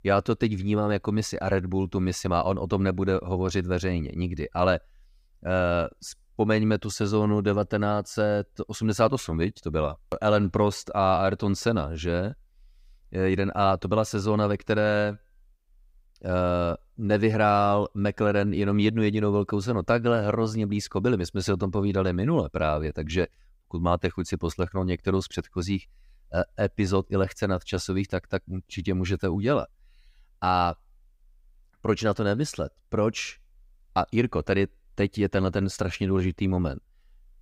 já to teď vnímám jako misi a Red Bull tu misi má, on o tom nebude hovořit veřejně nikdy, ale spolehlivost uh, Pomeňme tu sezónu 1988, viď, to byla Ellen Prost a Ayrton Senna, že? A to byla sezóna, ve které nevyhrál McLaren jenom jednu jedinou velkou scénu. Takhle hrozně blízko byli. My jsme si o tom povídali minule, právě, takže pokud máte chuť si poslechnout některou z předchozích epizod, i lehce nadčasových, tak tak určitě můžete udělat. A proč na to nemyslet? Proč? A Jirko, tady. Teď je tenhle ten strašně důležitý moment.